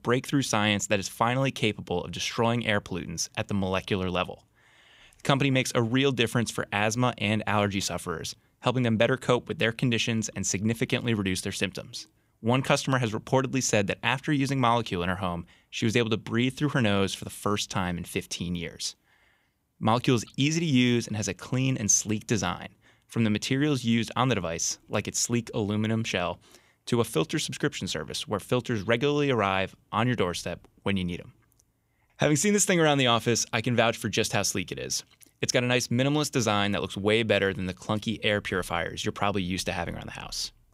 breakthrough science that is finally capable of destroying air pollutants at the molecular level. The company makes a real difference for asthma and allergy sufferers, helping them better cope with their conditions and significantly reduce their symptoms. One customer has reportedly said that after using Molecule in her home, she was able to breathe through her nose for the first time in 15 years. Molecule is easy to use and has a clean and sleek design, from the materials used on the device, like its sleek aluminum shell, to a filter subscription service where filters regularly arrive on your doorstep when you need them. Having seen this thing around the office, I can vouch for just how sleek it is. It's got a nice minimalist design that looks way better than the clunky air purifiers you're probably used to having around the house.